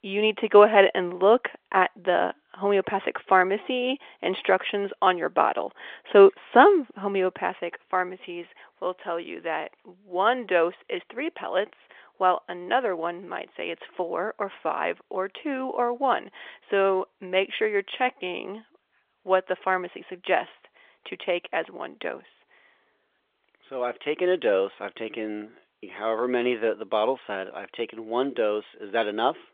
you need to go ahead and look at the homeopathic pharmacy instructions on your bottle. So some homeopathic pharmacies will tell you that one dose is 3 pellets, while another one might say it's 4 or 5 or 2 or 1. So make sure you're checking what the pharmacy suggests to take as one dose. So I've taken a dose, I've taken however many the, the bottle said, I've taken one dose, is that enough?